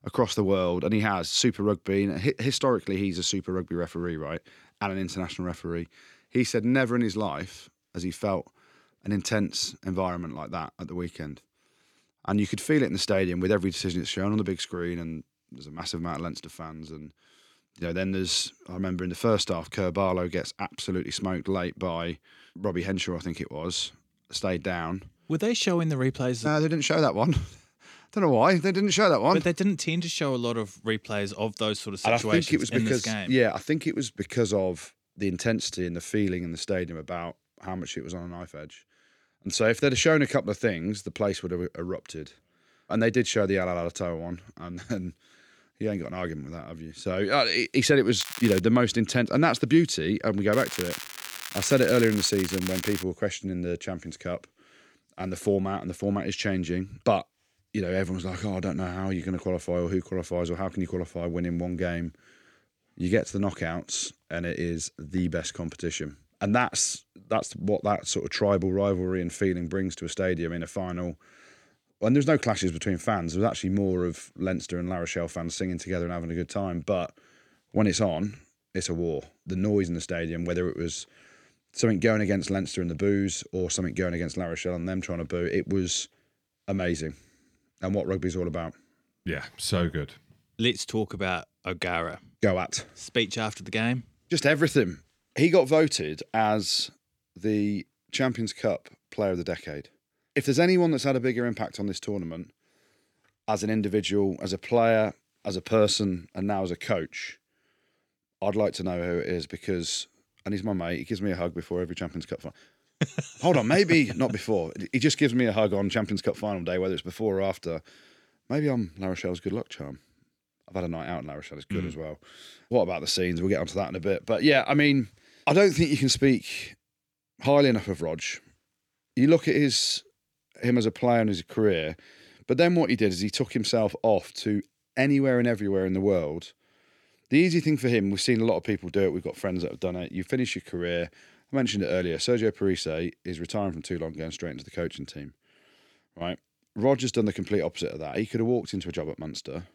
across the world and he has, super rugby. And hi- historically, he's a super rugby referee, right? And an international referee. He said never in his life has he felt an intense environment like that at the weekend. And you could feel it in the stadium with every decision that's shown on the big screen and... There's a massive amount of Leinster fans, and you know. Then there's. I remember in the first half, kerbalo gets absolutely smoked late by Robbie Henshaw. I think it was stayed down. Were they showing the replays? Of- no, they didn't show that one. I don't know why they didn't show that one. But they didn't tend to show a lot of replays of those sort of situations I think it was in because, this game. Yeah, I think it was because of the intensity and the feeling in the stadium about how much it was on a knife edge. And so, if they'd have shown a couple of things, the place would have erupted. And they did show the Alalatoa one, and then. He ain't got an argument with that, have you? So uh, he said it was, you know, the most intense and that's the beauty, and we go back to it. I said it earlier in the season when people were questioning the Champions Cup and the format, and the format is changing, but you know, everyone's like, Oh, I don't know how you're gonna qualify or who qualifies or how can you qualify, winning one game. You get to the knockouts, and it is the best competition. And that's that's what that sort of tribal rivalry and feeling brings to a stadium in a final. And there's no clashes between fans. There was actually more of Leinster and LaRochelle fans singing together and having a good time. But when it's on, it's a war. The noise in the stadium, whether it was something going against Leinster and the booze or something going against La Rochelle and them trying to boo, it was amazing. And what rugby's all about. Yeah. So good. Let's talk about O'Gara. Go at. Speech after the game. Just everything. He got voted as the Champions Cup player of the decade. If there's anyone that's had a bigger impact on this tournament, as an individual, as a player, as a person, and now as a coach, I'd like to know who it is because... And he's my mate. He gives me a hug before every Champions Cup final. Hold on, maybe not before. He just gives me a hug on Champions Cup final day, whether it's before or after. Maybe I'm La Rochelle's good luck charm. I've had a night out and La Rochelle is good mm-hmm. as well. What about the scenes? We'll get onto that in a bit. But yeah, I mean, I don't think you can speak highly enough of Rog. You look at his... Him as a player in his career, but then what he did is he took himself off to anywhere and everywhere in the world. The easy thing for him, we've seen a lot of people do it. We've got friends that have done it. You finish your career. I mentioned it earlier. Sergio Parisse is retiring from too long, going straight into the coaching team. Right? Roger's done the complete opposite of that. He could have walked into a job at Munster,